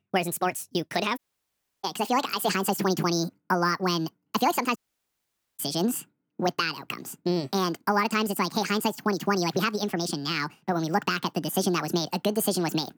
whereas in sports you could have? it because i feel like i say hindsight's 2020 a lot when i feel like sometimes decisions with bad outcomes mm. and a lot of times it's like hey hindsight's 2020 like we have the information now but when we look back at the decision that was made a good decision was made